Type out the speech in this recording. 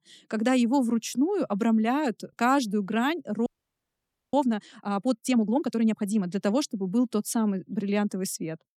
когда его вручную обрамляют каждую грань ровно а, под тем углом, который необходим для того, чтобы был тот самый бриллиантовый свет.